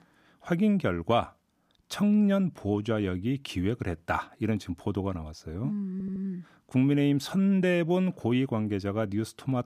확인 결과 청년보호자역이 기획을 했다. 이런 지금 보도가 나왔어요. 음. 국민의힘 선대본 고위 관계자가